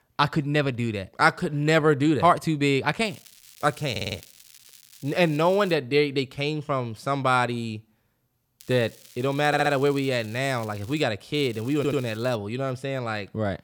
I could never do that. I could never do that. Heart too big. I can't. I can't. And knowing that they they came from somebody that it don't matter where we at now. Like, if we got a kid and we on that level, you know what I'm saying? Like. Right.